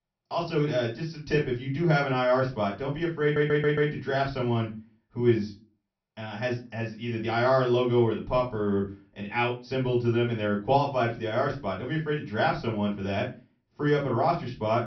Also, uh, just a tip: if you do have an IR spot, don't be afraid to draft someone who is uh, has has either the IR logo or the pup or an out symbol to them, and they're qualified for the IR spot. Don't be afraid to draft someone for that. Free up a roster spot,